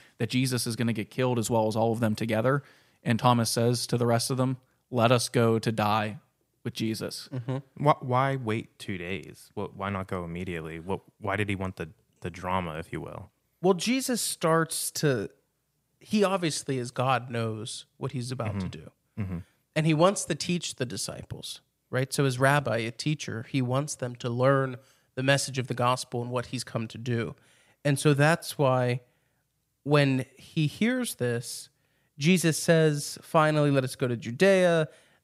that Jesus is going to get killed, as well as all of them together. And Thomas says to the rest of them, Let us go to die with Jesus. Mm-hmm. Why, why wait two days? Why not go immediately? Why did he want the, the drama, if you will? Well, Jesus starts to. He obviously, as God, knows what he's about mm-hmm. to do. Mm-hmm. And he wants to teach the disciples, right? So, as rabbi, a teacher, he wants them to learn the message of the gospel and what he's come to do. And so that's why when he hears this, Jesus says, finally, let us go to Judea.